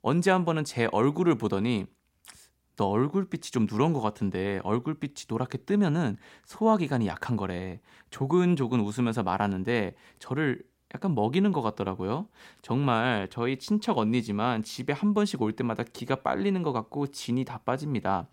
언제 한 번은 제 얼굴을 보더니 너 얼굴빛이 좀 누런 것 같은데 얼굴빛이 노랗게 뜨면 은 소화기간이 약한 거래. 조근조근 웃으면서 말하는데 저를 약간 먹이는 것 같더라고요 정말 저희 친척 언니지만 집에 한 번씩 올 때마다 기가 빨리는 것 같고 진이 다 빠집니다